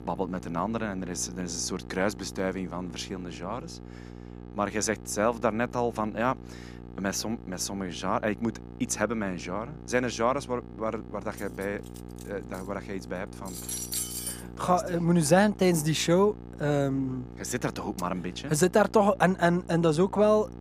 babbelt met de andere En er is, er is een soort kruisbestuiving van verschillende genres Maar je zegt zelf daar net al van, ja, met, som, met sommige genres eh, Ik moet iets hebben met een genre Zijn er genres waar, waar, waar je eh, dat, dat iets bij hebt Het uh, moet nu zijn Tijdens die show Um, je zit er toch ook maar een beetje. Je zit daar toch. En, en, en dat is ook wel.